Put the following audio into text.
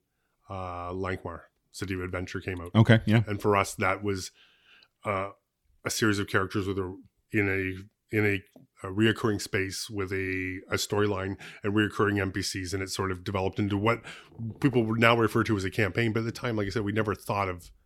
uh lankmar city of adventure came out okay yeah and for us that was uh a series of characters with a in a in a, a reoccurring space with a, a storyline and reoccurring npcs and it sort of developed into what people would now refer to as a campaign but at the time like i said we never thought of,